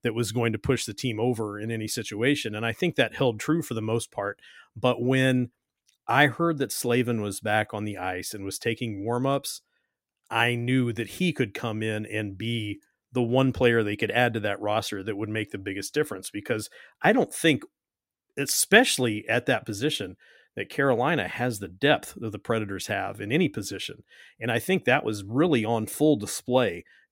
that was going to push the team over in any situation, and I think that held true for the most part. But when I heard that Slavin was back on the ice and was taking warmups, I knew that he could come in and be the one player they could add to that roster that would make the biggest difference because i don't think especially at that position that carolina has the depth that the predators have in any position and i think that was really on full display